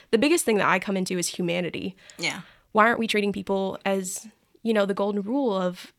the biggest thing that I come into is humanity. Yeah. Why aren't we treating people as, you know, the golden rule of